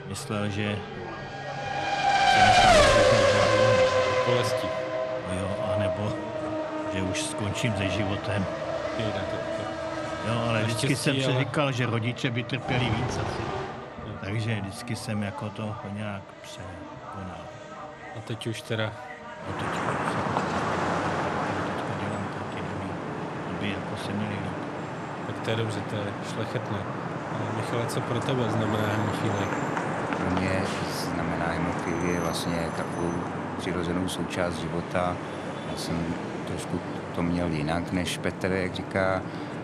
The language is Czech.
myslel, že si nechám uříznout nohu, nebo kolestí, a nebo že už skončím se životem. Nejde tak to. Jo, ale vždycky štěství, jsem se ale... říkal, že rodiče by trpěli víc asi, ne. takže vždycky jsem jako to nějak překonal. A teď už teda... No teďka už jsem jako v pohodě a říkám, teďka dělám pro ty dolí, aby jako se měli líp. Tak to je dobře, to je šlechetné. Michale, co pro tebe znamená hemofilie? Tak pro mě znamená hemofilie vlastně takovou přirozenou součást života. Já jsem trošku to měl jinak než Petr, jak říká,